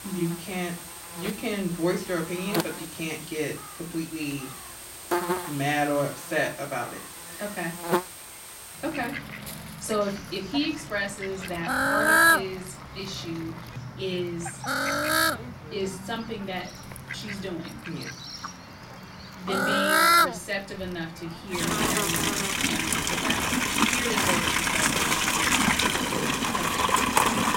you can't you can voice your opinion, but you can't get completely mad or upset about it. Okay. Okay. So if if he expresses that part of his issue is is something that she's doing. Yeah. Then being receptive enough to hear what that is and without hear it in a way that's respectful without reacting. Yeah. Okay.